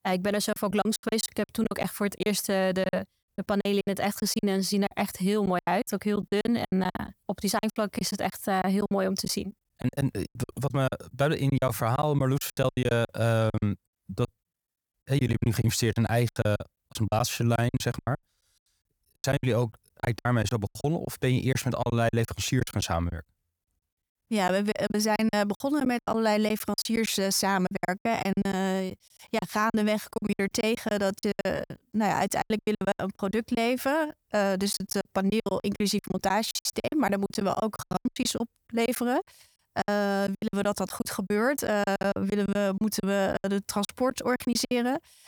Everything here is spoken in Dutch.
Uh, ik ben er zelf ook langs geweest. Ik heb toen ook echt voor het eerst uh, de. De panelen in het echt gezien en zien er echt heel mooi uit, ook heel dun. En uh, op designvlak is het echt uh, heel mooi om te zien. En, en wat me in jouw verhaal, Marloes, vertel je um, dat hey, jullie hebben nu geïnvesteerd in eigen als een blaadjeslijn, zeg maar. Zijn jullie ook eigenlijk daarmee zo begonnen of ben je eerst met allerlei leveranciers gaan samenwerken? Ja, we we zijn begonnen met allerlei leveranciers uh, samenwerken. En uh, gaandeweg kom je er tegen dat je. Nou ja, uiteindelijk willen we een product leveren. uh, Dus het uh, paneel-inclusief montagesysteem. Maar daar moeten we ook garanties op leveren. Uh, willen we dat dat goed gebeurt uh, willen we, moeten we de transport organiseren